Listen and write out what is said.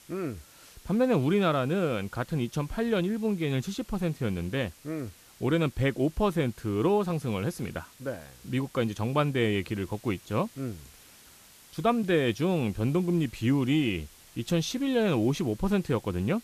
음. 반면에 우리나라는 같은 2008년 1분기에는 70%였는데 음. 올해는 105%로 상승을 했습니다. 네. 미국과 이제 정반대의 길을 걷고 있죠. 음. 주담대 중 변동금리 비율이 2011년에는 55%였거든요.